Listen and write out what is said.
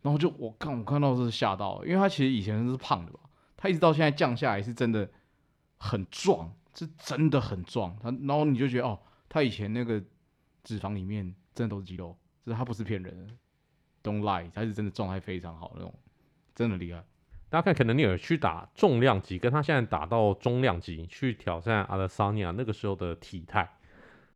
然后就我看，我看到是吓到，因为他其实以前是胖的嘛，他一直到现在降下来是真的很壮，是真的很壮。他然后你就觉得哦，他以前那个脂肪里面真的都是肌肉，就是他不是骗人，Don't lie，他是真的状态非常好那种，真的厉害。大家看肯德 n 尔 n e 去打重量级，跟他现在打到中量级去挑战 a l 桑尼 a n 那个时候的体态，大